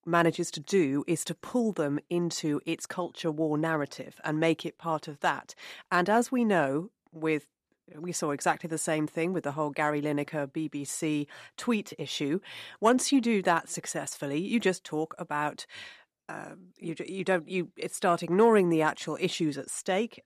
manages to do is to pull them into its culture war narrative and make it part of that and as we know with we saw exactly the same thing with the whole gary lineker BBC tweet issue, once you do that successfully, you just talk about. Um, you you don't you start ignoring the actual issues at stake,